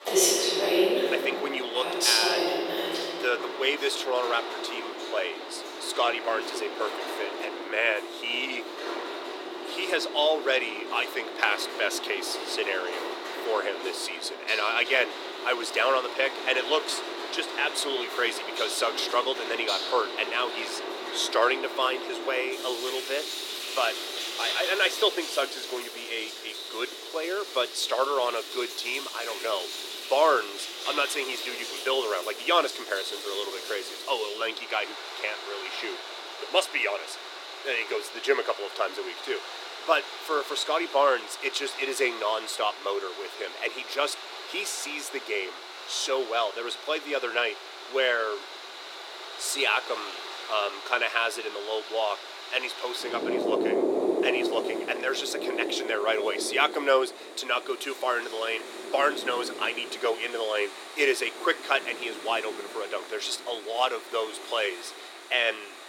I think when you look at the the way this Toronto Raptor team plays, Scotty Barnes is a perfect fit. And man, he he has already, I think, passed best case scenario for him this season. And I, again, I was down on the pick, and it looks just absolutely crazy because Sug struggled and then he got hurt and now he's Starting to find his way a little bit. But I, I and I still think Suggs is going to be a, a good player, but starter on a good team, I don't know. Barnes, I'm not saying he's dude you can build around. Like the Giannis comparisons are a little bit crazy. It's oh a lanky guy who can't really shoot. It must be Giannis. And he goes to the gym a couple of times a week, too. But for for Scottie Barnes, it just it is a non-stop motor with him. And he just he sees the game so well. There was a play the other night where Siakam um, kind of has it in the low block and he's posting up and he's looking and he's looking and there's just a connection there right away. Siakam knows to not go too far into the lane. Barnes knows I need to go into the lane. It is a quick cut and he is wide open for a dunk. There's just a lot of those plays and